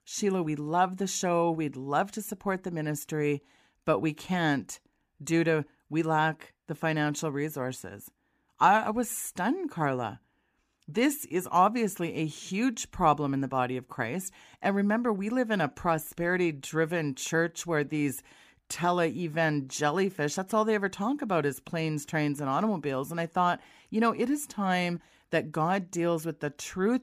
Sheila, we love the show. We'd love to support the ministry, but we can't due to we lack the financial resources. I was stunned, Carla. This is obviously a huge problem in the body of Christ and remember we live in a prosperity-driven church where these tele-jellyfish that's all they ever talk about is planes, trains and automobiles and I thought you know it is time that God deals with the